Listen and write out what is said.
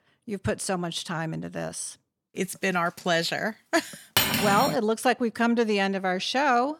you've put so much time into this. It's been our pleasure. Well, it looks like we've come to the end of our show.